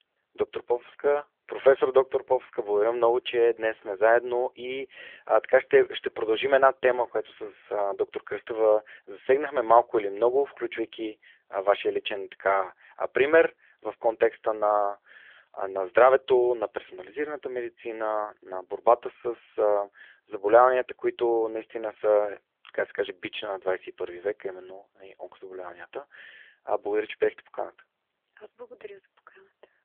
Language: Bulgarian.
Доктор Поповска, професор Доктор Поповска, благодаря много, че днес сме заедно и а, така ще, ще продължим една тема, която с а, доктор Кръстава засегнахме малко или много, включвайки а, вашия личен така, а, пример в контекста на, а, на здравето, на персонализираната медицина, на борбата с а, заболяванията, които наистина са, така се каже, бична на 21 век, именно и онкозаболяванията. А, благодаря, че приехте поканата. Аз благодаря за поканата.